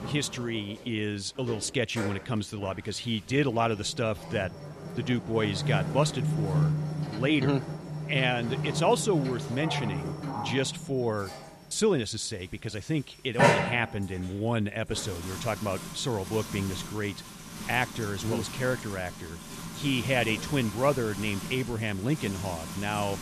history is a little sketchy when it comes to the law because he did a lot of the stuff that the Duke Boys got busted for later. Mm-hmm. And it's also worth mentioning just for silliness's sake, because I think it only happened in one episode. We were talking about Sorrel Book being this great actor as mm-hmm. well as character actor. He had a twin brother named Abraham Lincoln Hog. Now,